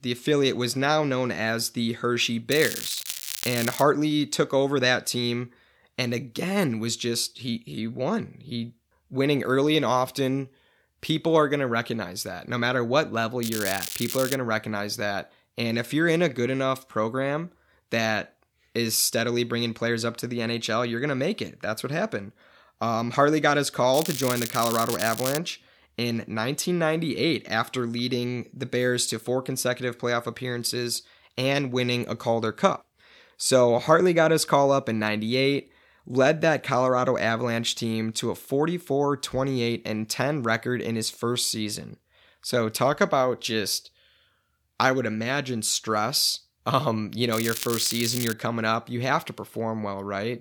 the affiliate was now known as the Hershey Bears, and Hartley took over that team, and again was just he he won he winning early and often. People are gonna recognize that no matter what level you're at, people are gonna recognize that. And if you're in a good enough program that is steadily bringing players up to the NHL, you're gonna make it. That's what happened. Um, Hartley got his call to join the Colorado Avalanche. In 1998, after leading the Bears to four consecutive playoff appearances and winning a Calder Cup. So, Hartley got his call up in '98, led that Colorado Avalanche team to a 44 28 and 10 record in his first season. So, talk about just, I would imagine, stress. Um, you know, your first season, you're coming up, you have to perform well,